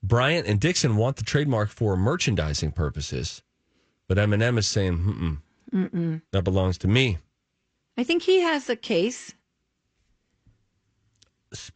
Bryant and Dixon want the trademark for merchandising purposes, but Eminem is saying, Mm-mm, "That belongs to me." I think he has a case.